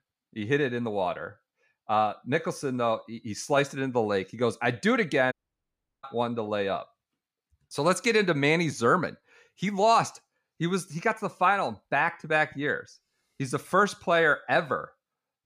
He hit it in the water. Uh, Nicholson, though, he, he sliced it into the lake. He goes, I do it again. not one to lay up. So let's get into Manny Zerman. He lost. He was, he got to the final back to back years. He's the first player ever